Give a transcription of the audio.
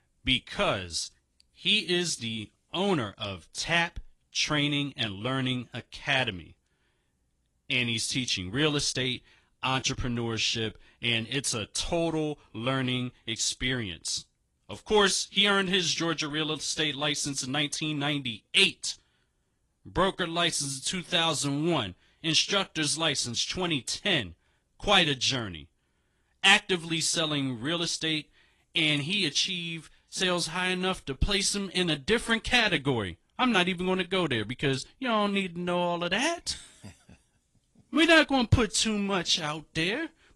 because he is the owner of TAP Training and Learning Academy. And he's teaching real estate, entrepreneurship, and it's a total learning experience. Of course, he earned his Georgia real estate license in 1998. Broker license 2001, instructor's license 2010. Quite a journey. Actively selling real estate, and he achieved sales high enough to place him in a different category. I'm not even going to go there because y'all need to know all of that. We're not going to put too much out there,